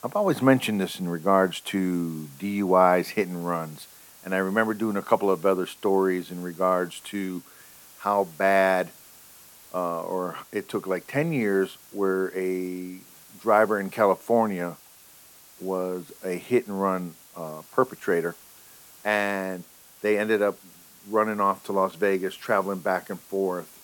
I've always mentioned this in regards to DUIs, hit and runs. And I remember doing a couple of other stories in regards to how bad uh, or it took like 10 years where a driver in California was a hit and run uh, perpetrator. And they ended up running off to Las Vegas, traveling back and forth